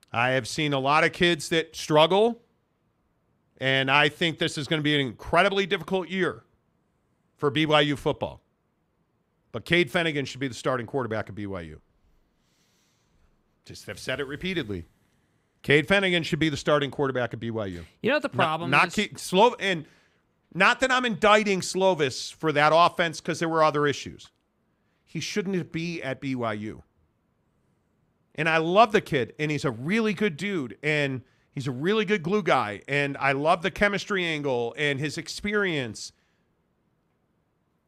I have seen a lot of kids that struggle, and I think this is going to be an incredibly difficult year for BYU football. But Cade Fennegan should be the starting quarterback of BYU. Just have said it repeatedly. Cade Fennigan should be the starting quarterback at BYU. You know what the problem not, not is C- slow, and not that I'm indicting Slovis for that offense because there were other issues. He shouldn't be at BYU. And I love the kid, and he's a really good dude, and he's a really good glue guy, and I love the chemistry angle and his experience.